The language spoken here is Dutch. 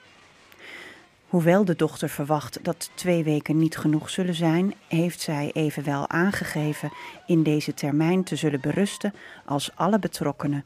Hoewel de dochter verwacht dat twee weken niet genoeg zullen zijn, heeft zij evenwel aangegeven in deze termijn te zullen berusten als alle betrokkenen